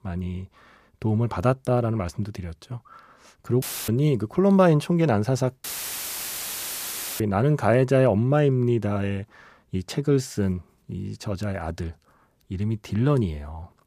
많이 도움을 받았다라는 말씀도 드렸죠. 그러고 보니 그 콜롬바인 총기 난사 사건 이 나는 가해자의 엄마입니다의 이 책을 쓴이 저자의 아들, 이름이 딜런이에요.